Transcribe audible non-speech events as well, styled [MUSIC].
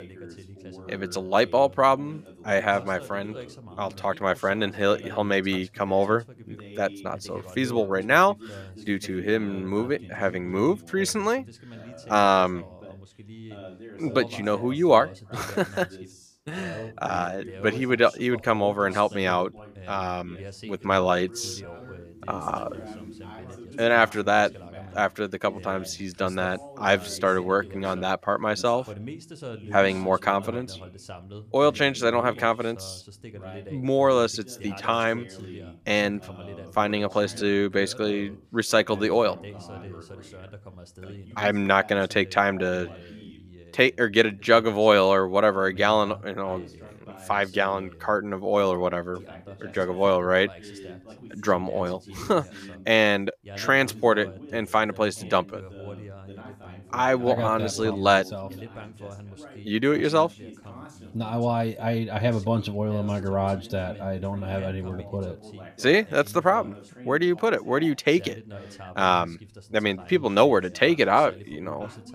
If it's a light bulb problem, I have my friend, I'll talk to my friend and he'll he'll maybe come over. That's not so feasible right now due to him moving having moved recently. Um but you know who you are. [LAUGHS] uh but he would he would come over and help me out. Um with my lights uh, and after that after the couple times he's done that i've started working on that part myself having more confidence oil changes i don't have confidence more or less it's the time and finding a place to basically recycle the oil i'm not going to take time to take or get a jug of oil or whatever a gallon you know five gallon carton of oil or whatever or jug of oil, right? Drum oil, [LAUGHS] and transport it and find a place to dump it. I will I honestly let you do it yourself. No, nah, well, I, I, I have a bunch of oil in my garage that I don't have anywhere to put it. See, that's the problem. Where do you put it? Where do you take it? Um, I mean, people know where to take it out, you know,